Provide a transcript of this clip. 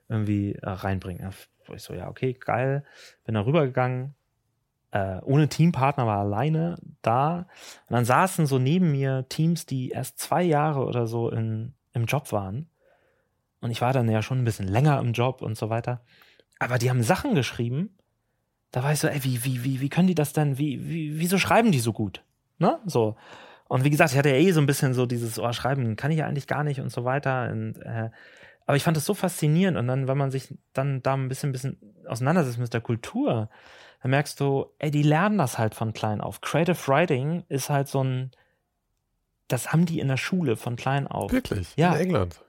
irgendwie reinbringt, ich so, ja, okay, geil, bin da rübergegangen. Äh, ohne Teampartner, war alleine da. Und dann saßen so neben mir Teams, die erst zwei Jahre oder so in, im Job waren. Und ich war dann ja schon ein bisschen länger im Job und so weiter. Aber die haben Sachen geschrieben. Da war ich so, ey, wie, wie, wie, wie können die das denn? Wie, wie, wieso schreiben die so gut? Ne? So. Und wie gesagt, ich hatte ja eh so ein bisschen so dieses, oh, schreiben kann ich ja eigentlich gar nicht und so weiter. Und, äh, aber ich fand das so faszinierend. Und dann, wenn man sich dann da ein bisschen, bisschen auseinandersetzt mit der Kultur... Da merkst du, ey, die lernen das halt von klein auf. Creative Writing ist halt so ein, das haben die in der Schule von klein auf. Wirklich? Ja. In England?